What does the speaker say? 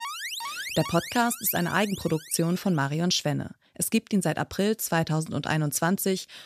Der Podcast ist eine Eigenproduktion von Marion Schwenne. Es gibt ihn seit April 2021